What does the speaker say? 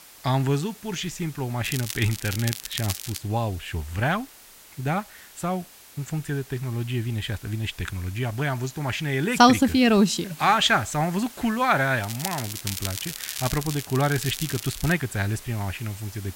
am văzut pur și simplu o mașină pe internet și am spus, wow, și-o vreau, da? sau în funcție de tehnologie vine și asta, vine și tehnologia. Băi, am văzut o mașină electrică. Sau să fie roșie. Așa, sau am văzut culoarea aia, mamă cât îmi place. Apropo de culoare, să știi că tu spuneai că ți-ai ales prima mașină în funcție de